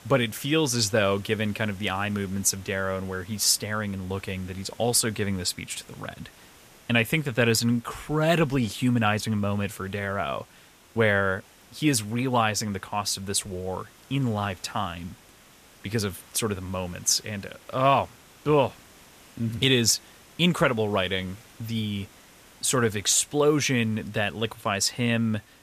but it feels as though given kind of the eye movements of darrow and where he's staring and looking that he's also giving the speech to the red and i think that that is an incredibly humanizing moment for darrow where he is realizing the cost of this war in lifetime because of sort of the moments and uh, oh mm-hmm. it is incredible writing the sort of explosion that liquefies him